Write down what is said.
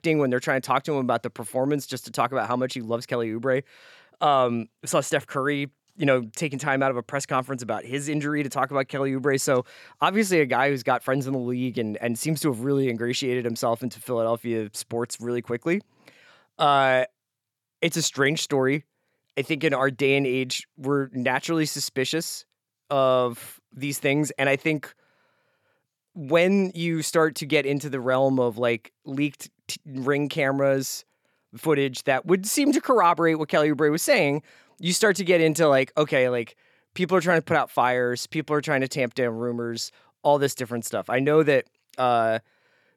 when they're trying to talk to him about the performance, just to talk about how much he loves Kelly Oubre. Um, saw Steph Curry, you know, taking time out of a press conference about his injury to talk about Kelly Oubre. So obviously, a guy who's got friends in the league and and seems to have really ingratiated himself into Philadelphia sports really quickly. Uh, it's a strange story. I think in our day and age we're naturally suspicious of these things and I think when you start to get into the realm of like leaked ring cameras footage that would seem to corroborate what Kelly Oubre was saying you start to get into like okay like people are trying to put out fires people are trying to tamp down rumors all this different stuff I know that uh